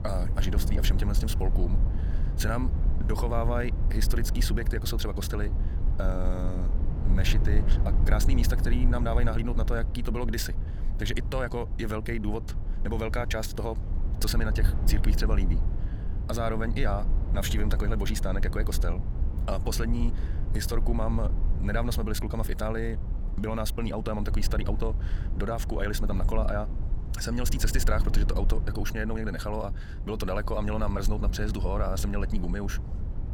a, a židovství a všem těmhle těm spolkům se nám dochovávají historický subjekty, jako jsou třeba kostely, uh, mešity a krásný místa, který nám dávají nahlídnout na to, jaký to bylo kdysi. Takže i to jako je velký důvod nebo velká část toho, co se mi na těch církvích třeba líbí. A zároveň i já navštívím takovýhle boží stánek, jako je kostel. A poslední historku mám, nedávno jsme byli s klukama v Itálii, bylo nás plný auto, já mám takový starý auto, dodávku a jeli jsme tam na kola a já jsem měl z té cesty strach, protože to auto jako už mě jednou někde nechalo a bylo to daleko a mělo nám mrznout na přejezdu hor a já jsem měl letní gumy už.